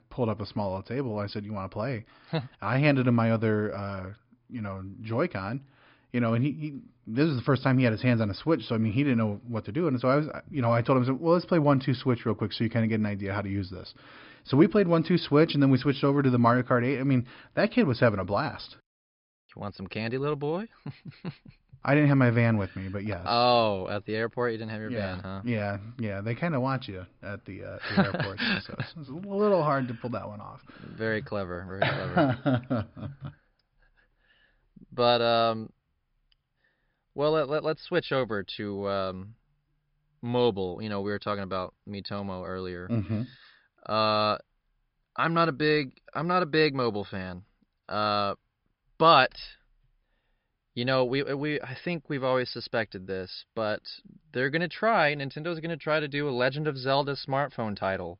pulled up a small little table. I said, "You want to play?" I handed him my other, uh, you know, Joy-Con. You know, and he, he this is the first time he had his hands on a Switch. So, I mean, he didn't know what to do. And so I was, you know, I told him, well, let's play one, two, Switch real quick so you kind of get an idea how to use this. So we played one, two, Switch, and then we switched over to the Mario Kart 8. I mean, that kid was having a blast. You want some candy, little boy? I didn't have my van with me, but yes. Oh, at the airport, you didn't have your yeah. van, huh? Yeah. Yeah. They kind of watch you at the, uh, the airport. so it's a little hard to pull that one off. Very clever. Very clever. but, um, well let, let, let's switch over to um, mobile you know we were talking about mitomo earlier mm-hmm. uh, i'm not a big i'm not a big mobile fan uh, but you know we we i think we've always suspected this but they're going to try nintendo's going to try to do a legend of zelda smartphone title